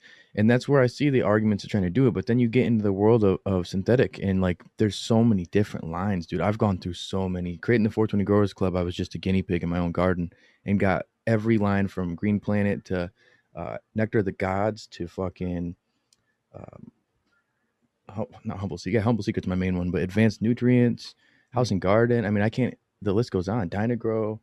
And that's where I see the arguments are trying to do it. But then you get into the world of, of synthetic and, like, there's so many different lines, dude. I've gone through so many. Creating the 420 Growers Club, I was just a guinea pig in my own garden and got. Every line from Green Planet to uh, Nectar of the Gods to fucking, um, hu- not Humble Secret, Humble Secret's my main one, but Advanced Nutrients, House and Garden. I mean, I can't, the list goes on. Dynagrow,